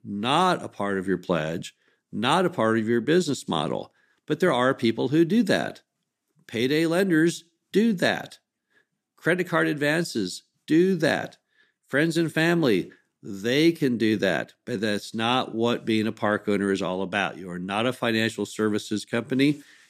not a part of your pledge, not a part of your business model. But there are people who do that. Payday lenders do that, credit card advances do that, friends and family. They can do that, but that's not what being a park owner is all about. You are not a financial services company.